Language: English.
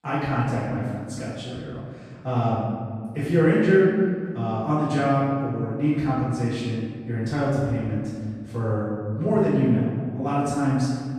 I contact my friend Scott Shapiro. Um, if you're injured uh, on the job or need compensation, you're entitled to payment for more than you know. A lot of times,